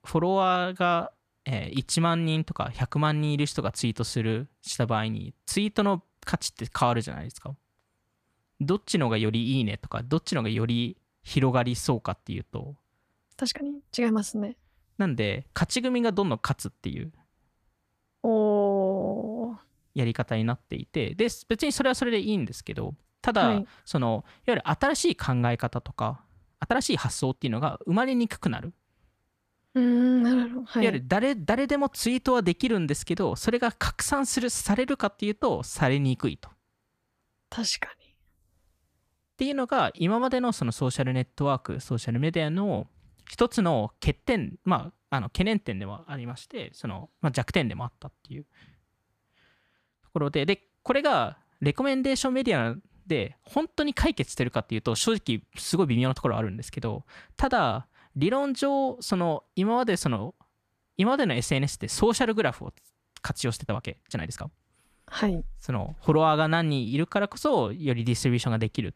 ォロワーが、万人とか100万人いる人がツイートした場合にツイートの価値って変わるじゃないですかどっちのがよりいいねとかどっちのがより広がりそうかっていうと確かに違いますねなんで勝ち組がどんどん勝つっていうやり方になっていて別にそれはそれでいいんですけどただいわゆる新しい考え方とか新しい発想っていうのが生まれにくくなる誰でもツイートはできるんですけどそれが拡散するされるかっていうとされにくいと。確かに。っていうのが今までの,そのソーシャルネットワークソーシャルメディアの一つの欠点、まあ、あの懸念点ではありましてその弱点でもあったっていうところで,でこれがレコメンデーションメディアで本当に解決してるかっていうと正直すごい微妙なところあるんですけどただ理論上、その今,までその今までの SNS ってソーシャルグラフを活用してたわけじゃないですか。はい、そのフォロワーが何人いるからこそよりディストリビューションができる